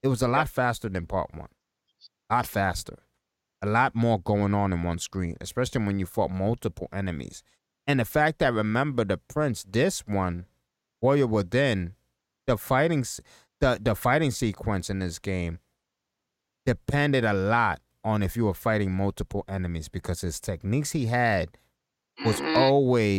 It was a lot faster than part one, a lot faster, a lot more going on in one screen, especially when you fought multiple enemies. And the fact that remember the prince, this one, warrior within, the fighting, the, the fighting sequence in this game depended a lot on if you were fighting multiple enemies because his techniques he had was mm-hmm.